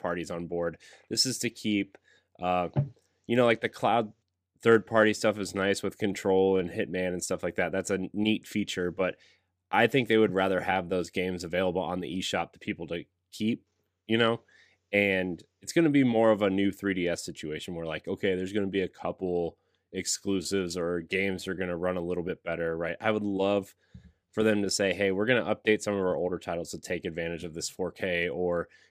on board. This is to keep, uh, you know, like the cloud third party stuff is nice with control and Hitman and stuff like that. That's a neat feature, but I think they would rather have those games available on the eShop to people to keep, you know, and it's going to be more of a new 3DS situation where, like, okay, there's going to be a couple exclusives or games are going to run a little bit better, right? I would love for them to say, "Hey, we're going to update some of our older titles to take advantage of this 4K or,